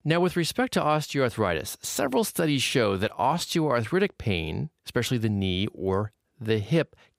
Now, with respect to osteoarthritis, several studies show that osteoarthritic pain, especially the knee or the hip